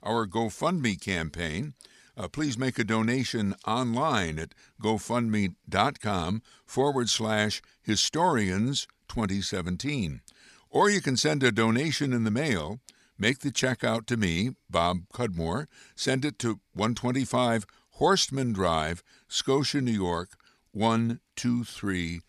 our GoFundMe campaign? Uh, please make a donation online at gofundme.com forward slash Historians2017. Or you can send a donation in the mail. Make the check out to me, Bob Cudmore. Send it to 125 Horstman Drive, Scotia, New York,